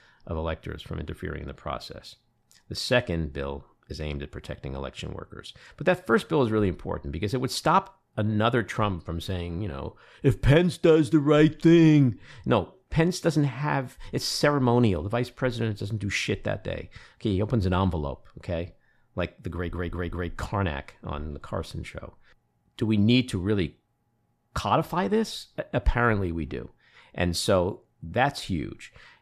of electors from interfering in the process. The second bill is aimed at protecting election workers. But that first bill is really important because it would stop another Trump from saying, you know, if Pence does the right thing. No, Pence doesn't have, it's ceremonial. The vice president doesn't do shit that day. Okay, he opens an envelope, okay? Like the great Karnak on the Carson show. Do we need to really codify this? A- apparently we do. And so. That's huge.